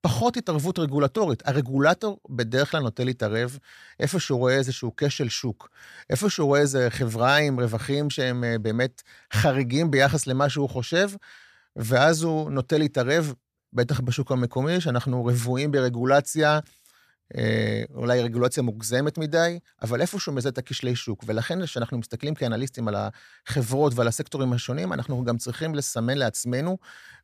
פחות התערבות רגולטורית. הרגולטור בדרך כלל נוטה להתערב איפה שהוא רואה איזשהו כשל שוק, איפה שהוא רואה איזה חברה עם רווחים שהם באמת חריגים ביחס למה שהוא חושב, ואז הוא נוטה להתערב. בטח בשוק המקומי, שאנחנו רבועים ברגולציה, אה, אולי רגולציה מוגזמת מדי, אבל איפשהו מזה את הכשלי שוק. ולכן, כשאנחנו מסתכלים כאנליסטים על החברות ועל הסקטורים השונים, אנחנו גם צריכים לסמן לעצמנו